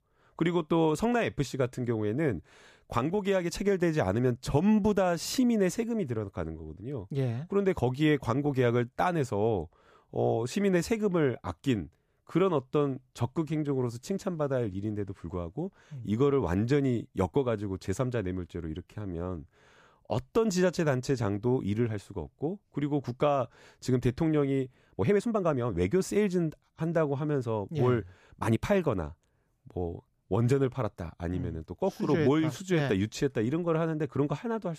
그리고 또 성남 FC 같은 경우에는 광고 계약이 체결되지 않으면 전부 다 시민의 세금이 들어가는 거거든요. 예. 그런데 거기에 광고 계약을 따내서 어 시민의 세금을 아낀 그런 어떤 적극 행정으로서 칭찬받아야 할 일인데도 불구하고 음. 이거를 완전히 엮어가지고 제3자 뇌물죄로 이렇게 하면 어떤 지자체 단체장도 일을 할 수가 없고 그리고 국가 지금 대통령이 뭐 해외 순방 가면 외교 세일즈 한다고 하면서 뭘 예. 많이 팔거나. 뭐, 원전을 팔았다, 아니면은 또 거꾸로 수주했다. 뭘 수주했다, 유치했다, 이런 걸 하는데 그런 거 하나도 할